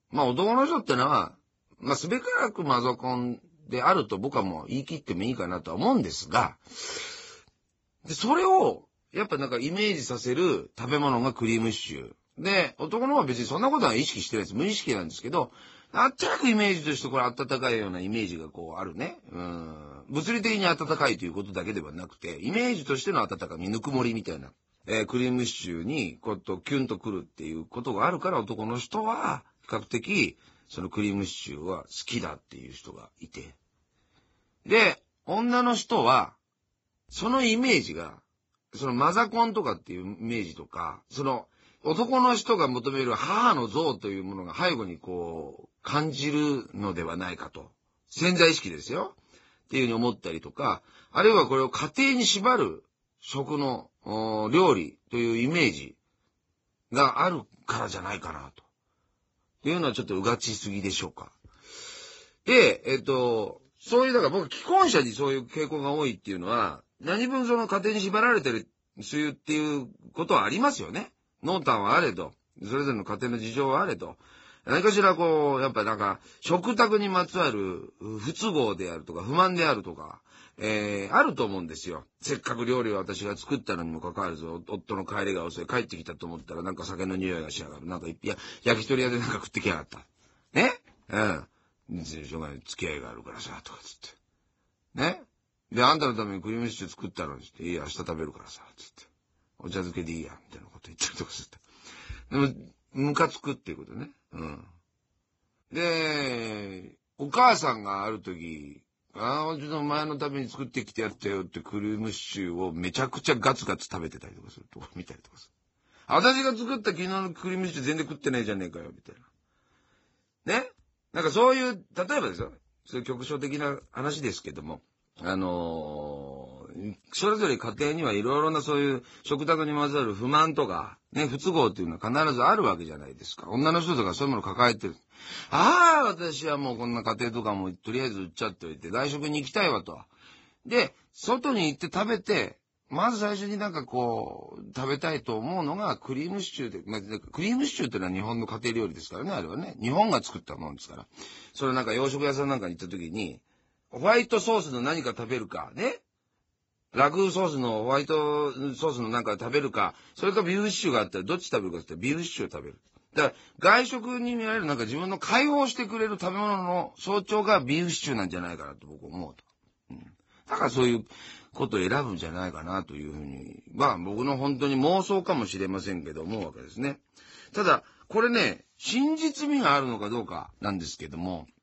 まあ男の人ってのは、まあ、すべからくマザコンであると僕はもう言い切ってもいいかなとは思うんですが。でそれをやっぱなんかイメージさせる食べ物がクリームシチューで男の方は別にそんなことは意識してないです無意識なんですけどんとなくイメージとしてこれ温かいようなイメージがこうあるねうん物理的に温かいということだけではなくてイメージとしての温かみぬくもりみたいな、えー、クリームシチューにこうっとキュンとくるっていうことがあるから男の人は比較的そのクリームシチューは好きだっていう人がいてで女の人はそのイメージが、そのマザコンとかっていうイメージとか、その男の人が求める母の像というものが背後にこう感じるのではないかと。潜在意識ですよ。っていうふうに思ったりとか、あるいはこれを家庭に縛る食の料理というイメージがあるからじゃないかなと。というのはちょっとうがちすぎでしょうか。で、えっと、そういう、だから僕既婚者にそういう傾向が多いっていうのは、何分その家庭に縛られてる梅雨っていうことはありますよね濃淡はあれどそれぞれの家庭の事情はあれど何かしらこうやっぱなんか食卓にまつわる不都合であるとか不満であるとかえー、あると思うんですよ。せっかく料理は私が作ったのにもかかわらず夫の帰りが遅い帰ってきたと思ったらなんか酒の匂いがし上がるなんかや焼き鳥屋でなんか食ってきやがった。ねうんしょうがい。付き合いがあるからさとかつって。ねで「あんたのためにクリームシチュー作ったの?」って「いいや明日食べるからさ」っつって「お茶漬けでいいや」みたいなこと言ったりとかするでもむかつくっていうことねうんでお母さんがある時「ああおいし前のために作ってきてやってよ」ってクリームシチューをめちゃくちゃガツガツ食べてたりとかすると見たりとかさ「私が作った昨日のクリームシチュー全然食ってないじゃねえかよ」みたいなねなんかそういう例えばですよそういう局所的な話ですけどもそれぞれ家庭にはいろいろなそういう食卓に混ざる不満とか不都合っていうのは必ずあるわけじゃないですか女の人とかそういうもの抱えてるああ私はもうこんな家庭とかもとりあえず売っちゃっておいて外食に行きたいわとで外に行って食べてまず最初になんかこう食べたいと思うのがクリームシチューでクリームシチューっていうのは日本の家庭料理ですからねあれはね日本が作ったものですからそれなんか洋食屋さんなんかに行った時にホワイトソースの何かか食べるか、ね、ラグーソースのホワイトソースのなんか食べるかそれかビューフシチューがあったらどっち食べるかってをったらだから外食に見られるなんか自分の解放してくれる食べ物の象徴がビューフシチューなんじゃないかなと僕は思うと、うん、だからそういうことを選ぶんじゃないかなというふうにまあ僕の本当に妄想かもしれませんけど思うわけですね。ただこれね真実味があるのかかどどうかなんですけども